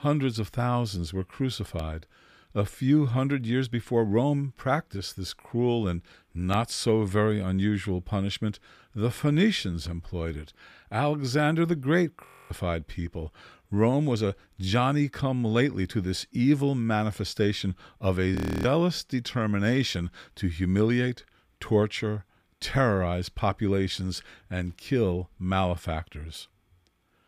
hundreds of thousands were crucified. A few hundred years before Rome practiced this cruel and not so very unusual punishment, the Phoenicians employed it. Alexander the Great crucified people. Rome was a Johnny come lately to this evil manifestation of a zealous determination to humiliate, torture, terrorize populations, and kill malefactors.